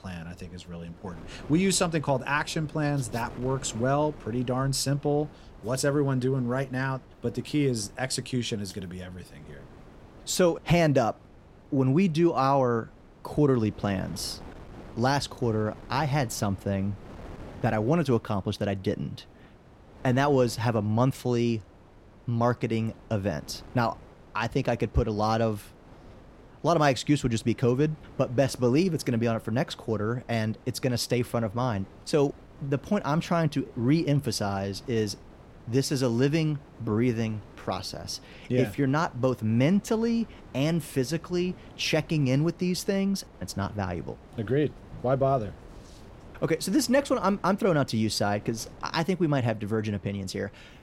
i think is really important we use something called action plans that works well pretty darn simple what's everyone doing right now but the key is execution is going to be everything here so hand up when we do our quarterly plans, last quarter I had something that I wanted to accomplish that I didn't. And that was have a monthly marketing event. Now, I think I could put a lot of a lot of my excuse would just be COVID, but best believe it's going to be on it for next quarter and it's going to stay front of mind. So, the point I'm trying to reemphasize is this is a living breathing process yeah. if you're not both mentally and physically checking in with these things it's not valuable agreed why bother okay so this next one i'm, I'm throwing out to you side because i think we might have divergent opinions here